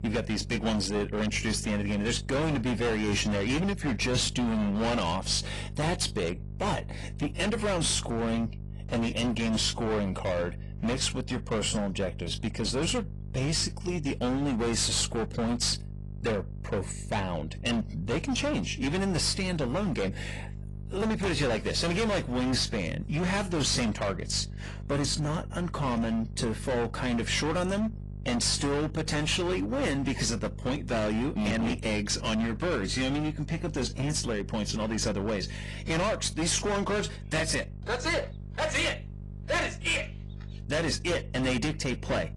you've got these big ones that are introduced at the end of the game. There's going to be variation there. Even if you're just doing one-offs, that's big. But the end-of-round scoring and the end game scoring card mix with your personal objectives because those are basically the only ways to score points. They're profound and they can change even in the standalone game. Let me put it to you like this. In a game like Wingspan, you have those same targets, but it's not uncommon to fall kind of short on them and still potentially win because of the point value mm-hmm. and the eggs on your birds. You know, what I mean, you can pick up those ancillary points in all these other ways. In arcs, these scoring cards, that's it. That's it. That's it. That is it. That is it. And they dictate play.